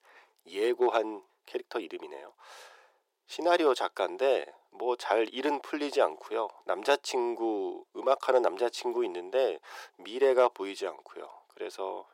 예고한 캐릭터 이름이네요. 시나리오 작가인데 뭐잘 일은 풀리지 않고요. 남자친구 음악하는 남자친구 있는데 미래가 보이지 않고요. 그래서